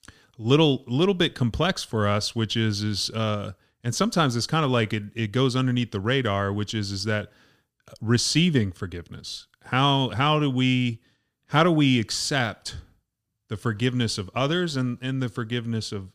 little little bit complex for us which is is uh and sometimes it's kind of like it it goes underneath the radar which is is that receiving forgiveness how how do we how do we accept the forgiveness of others and and the forgiveness of